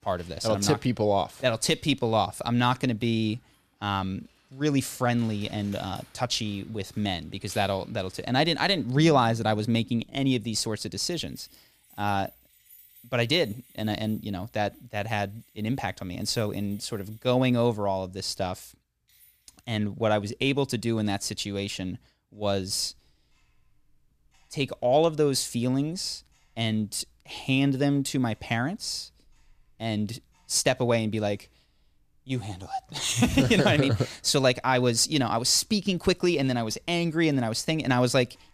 part of this i'll tip not, people off that'll tip people off i'm not going to be um, really friendly and uh, touchy with men because that'll that'll t- and i didn't i didn't realize that i was making any of these sorts of decisions uh, but I did, and, and you know, that, that had an impact on me. And so in sort of going over all of this stuff and what I was able to do in that situation was take all of those feelings and hand them to my parents and step away and be like, you handle it. you know what I mean? so, like, I was, you know, I was speaking quickly and then I was angry and then I was thinking, and I was, like,